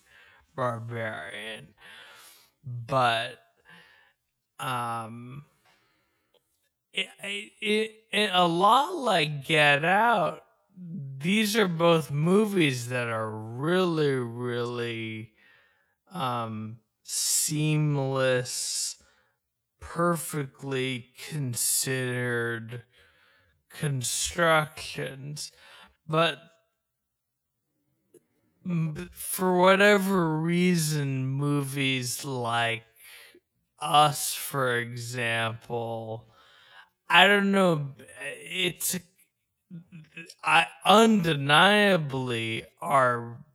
barbarian but um it, it, it, a lot like get out these are both movies that are really really um seamless perfectly considered constructions but for whatever reason movies like us for example i don't know it's a, I, undeniably are